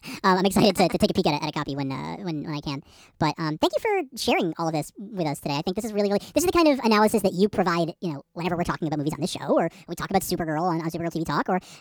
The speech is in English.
I'm excited to to take a peek at a at a copy when uh, when when I can. But um, thank you for sharing all of this with us today. I think this is really, really this is the kind of analysis that you provide, you know, whenever we're talking about movies on this show or we talk about Supergirl on, on Supergirl TV talk or,